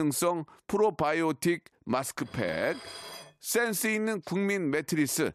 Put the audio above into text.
프로바이오틱 마스크팩 센스 있는 국민 매트리스